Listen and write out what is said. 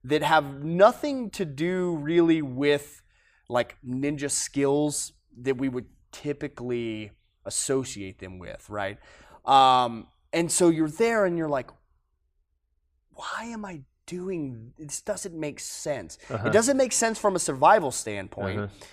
That have nothing to do, really, with like ninja skills that we would typically associate them with, right? Um, and so you're there, and you're like, "Why am I doing this? Doesn't make sense. Uh-huh. It doesn't make sense from a survival standpoint."